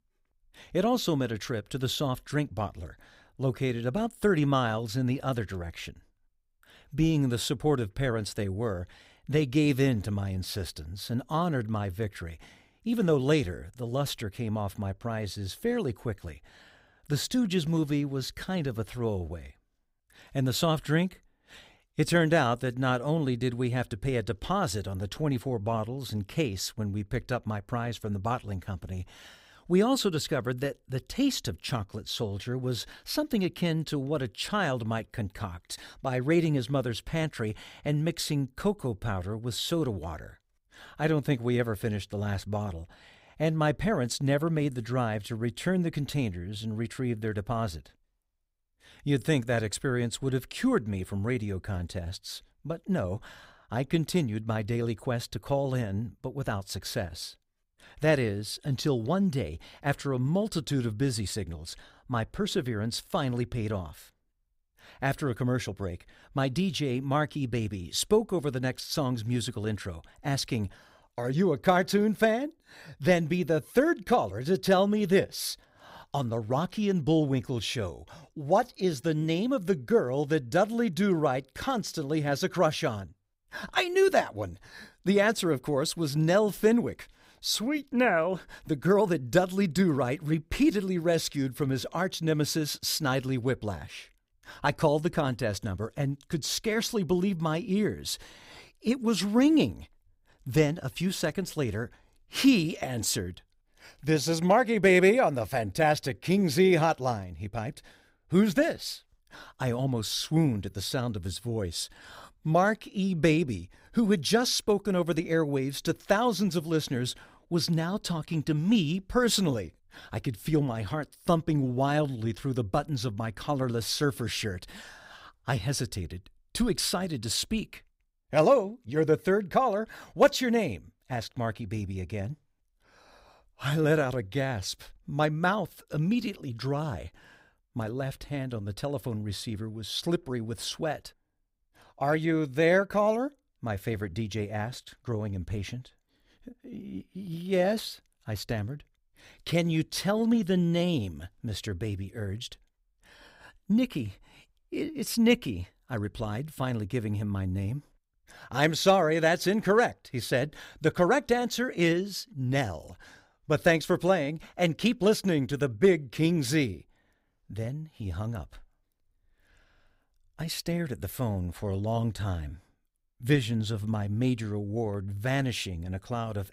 It also meant a trip to the soft drink bottler, located about 30 miles in the other direction. Being the supportive parents they were, they gave in to my insistence and honored my victory, even though later the luster came off my prizes fairly quickly. The Stooges movie was kind of a throwaway and the soft drink it turned out that not only did we have to pay a deposit on the 24 bottles in case when we picked up my prize from the bottling company we also discovered that the taste of chocolate soldier was something akin to what a child might concoct by raiding his mother's pantry and mixing cocoa powder with soda water i don't think we ever finished the last bottle and my parents never made the drive to return the containers and retrieve their deposit You'd think that experience would have cured me from radio contests, but no, I continued my daily quest to call in, but without success. That is, until one day, after a multitude of busy signals, my perseverance finally paid off. After a commercial break, my DJ Marquee Baby spoke over the next song's musical intro, asking, Are you a cartoon fan? Then be the third caller to tell me this on the rocky and bullwinkle show what is the name of the girl that dudley do constantly has a crush on i knew that one the answer of course was nell fenwick sweet nell. the girl that dudley do repeatedly rescued from his arch nemesis snidely whiplash i called the contest number and could scarcely believe my ears it was ringing then a few seconds later he answered. This is Marky e. Baby on the fantastic King Z Hotline, he piped. Who's this? I almost swooned at the sound of his voice. Mark E. Baby, who had just spoken over the airwaves to thousands of listeners, was now talking to me personally. I could feel my heart thumping wildly through the buttons of my collarless surfer shirt. I hesitated, too excited to speak. Hello, you're the third caller. What's your name? asked Marky e. Baby again. I let out a gasp, my mouth immediately dry. My left hand on the telephone receiver was slippery with sweat. Are you there, caller? my favorite DJ asked, growing impatient. Y- yes, I stammered. Can you tell me the name, Mr. Baby urged. Nicky, it's Nicky, I replied, finally giving him my name. I'm sorry that's incorrect, he said. The correct answer is Nell. But thanks for playing, and keep listening to the big King Z. Then he hung up. I stared at the phone for a long time, visions of my major award vanishing in a cloud of